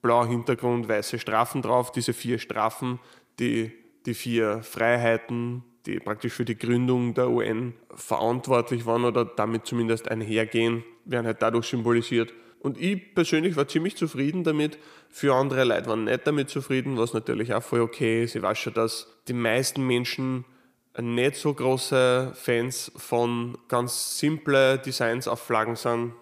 blauer Hintergrund, weiße Strafen drauf, diese vier Strafen, die, die vier Freiheiten die praktisch für die Gründung der UN verantwortlich waren oder damit zumindest einhergehen, werden halt dadurch symbolisiert. Und ich persönlich war ziemlich zufrieden damit. Für andere Leute waren nicht damit zufrieden, was natürlich auch voll okay ist. Ich weiß schon, dass die meisten Menschen nicht so große Fans von ganz simple Designs auf Flaggen sind,